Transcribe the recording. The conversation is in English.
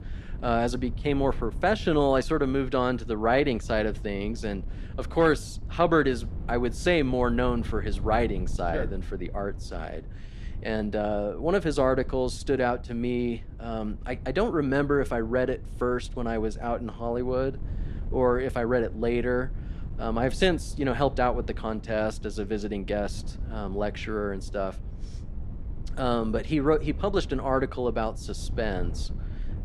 Uh, as I became more professional, I sort of moved on to the writing side of things. And of course, Hubbard is I would say more known for his writing side sure. than for the art side. And uh, one of his articles stood out to me. Um, I I don't remember if I read it first when I was out in Hollywood, or if I read it later. Um, I've since you know helped out with the contest as a visiting guest um, lecturer and stuff um but he wrote he published an article about suspense